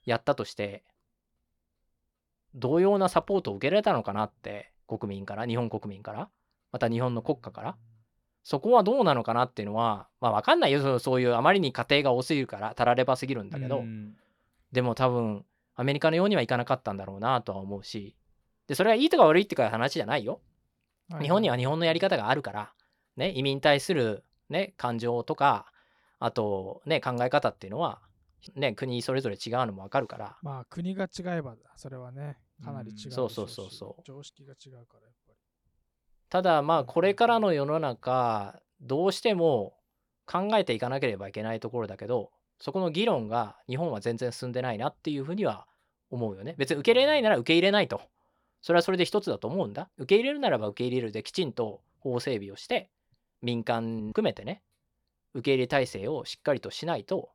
やったとして同様なサポートを受けられたのかなって国民から日本国民からまた日本の国家からそこはどうなのかなっていうのはまあ分かんないよそういうあまりに家庭が多すぎるから足らればすぎるんだけどでも多分アメリカのようにはいかなかったんだろうなとは思うしでそれはいいとか悪いっていうか話じゃないよ、はいはい。日本には日本のやり方があるから、ね、移民に対する、ね、感情とかあと、ね、考え方っていうのは、ね、国それぞれ違うのも分かるから、まあ、国が違違えばそれは、ね、かなり違ううただまあこれからの世の中どうしても考えていかなければいけないところだけど。そこの議論が日本はは全然進んでないないいっていうふうには思うよね別に受け入れないなら受け入れないと。それはそれで一つだと思うんだ。受け入れるならば受け入れるできちんと法整備をして、民間含めてね、受け入れ体制をしっかりとしないと